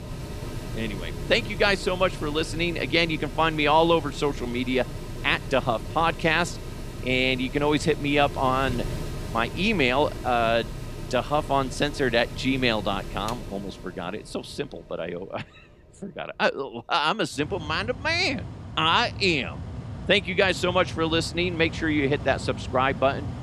Anyway, thank you guys so much for listening. Again, you can find me all over social media at The Huff Podcast, and you can always hit me up on my email uh at gmail.com. Almost forgot it. it's so simple, but I, I forgot it. I, I'm a simple-minded man. I am thank you guys so much for listening make sure you hit that subscribe button